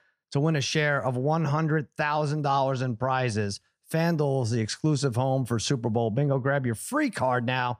to win a share of one hundred thousand dollars in prizes. Fandle is the exclusive home for Super Bowl bingo. Grab your free card now